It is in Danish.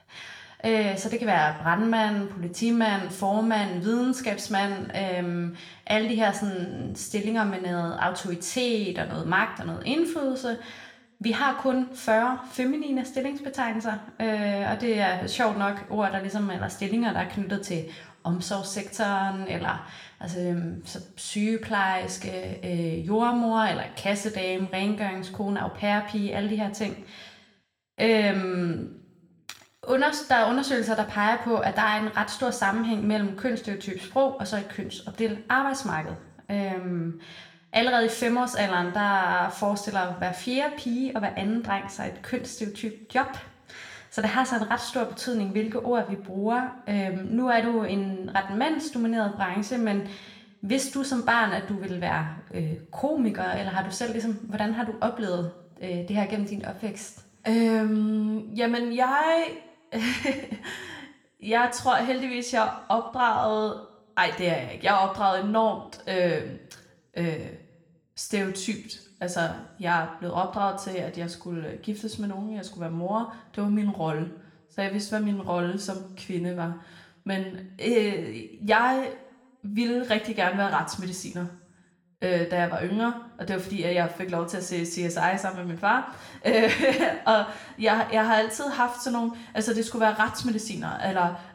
Så det kan være brandmand, politimand, formand, videnskabsmand, alle de her sådan stillinger med noget autoritet, og noget magt og noget indflydelse. Vi har kun 40 feminine stillingsbetegnelser, øh, og det er sjovt nok ord, der ligesom, eller stillinger, der er knyttet til omsorgssektoren, eller altså, øh, øh, jordmor, eller kassedame, rengøringskone, au pair pige, alle de her ting. Øh, under, der er undersøgelser, der peger på, at der er en ret stor sammenhæng mellem kønsstereotyp sprog og så et kønsopdelt arbejdsmarked. Øh, allerede i femårsalderen, der forestiller hver fjerde pige og hver anden dreng sig et kønsstereotyp job. Så det har så en ret stor betydning, hvilke ord vi bruger. Øhm, nu er du en ret mandsdomineret branche, men hvis du som barn at du vil være øh, komiker, eller har du selv ligesom, hvordan har du oplevet øh, det her gennem din opvækst? Øhm, jamen jeg. jeg tror heldigvis, jeg er opdraget. Ej, det er jeg ikke. Jeg er opdraget enormt. Øh... Øh, stereotypt. Altså, jeg er blevet opdraget til, at jeg skulle giftes med nogen, jeg skulle være mor. Det var min rolle. Så jeg vidste, hvad min rolle som kvinde var. Men øh, jeg ville rigtig gerne være retsmediciner, øh, da jeg var yngre. Og det var fordi, at jeg fik lov til at se CSI sammen med min far. Øh, og jeg, jeg har altid haft sådan nogle... Altså, det skulle være retsmediciner, eller